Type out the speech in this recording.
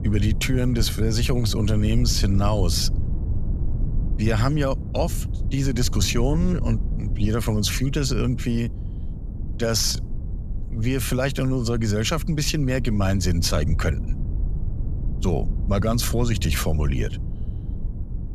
über die Türen des Versicherungsunternehmens hinaus. Wir haben ja oft diese Diskussion und jeder von uns fühlt es das irgendwie, dass wir vielleicht in unserer Gesellschaft ein bisschen mehr Gemeinsinn zeigen könnten. So, mal ganz vorsichtig formuliert.